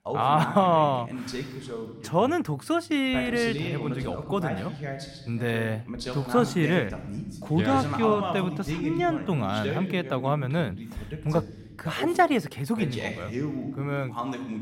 아, 저는 독서실을 다녀본 적이 없거든요. 근데 독서실을 고등학교 때부터 3년 동안 함께했다고 하면은 뭔가 그한 자리에서 계속 있는 건가요? 그러면.